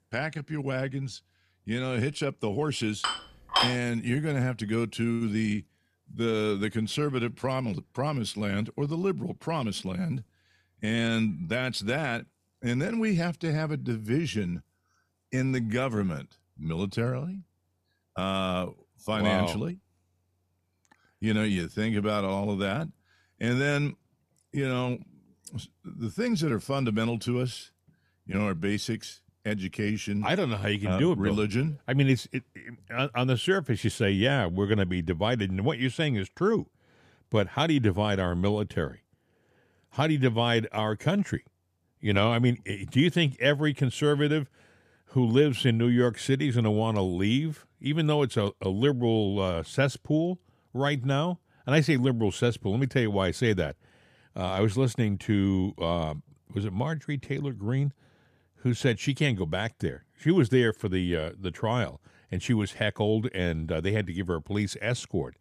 pack up your wagons, you know, hitch up the horses, and you're going to have to go to the the the conservative prom- promised land or the liberal promised land, and that's that. And then we have to have a division in the government, militarily, uh, financially. Wow. You know, you think about all of that, and then you know the things that are fundamental to us you know our basics education i don't know how you can uh, do it religion i mean it's it, it, on the surface you say yeah we're going to be divided and what you're saying is true but how do you divide our military how do you divide our country you know i mean do you think every conservative who lives in new york city is going to want to leave even though it's a, a liberal uh, cesspool right now and i say liberal cesspool let me tell you why i say that uh, I was listening to uh, was it Marjorie Taylor Green who said she can't go back there. She was there for the uh, the trial, and she was heckled, and uh, they had to give her a police escort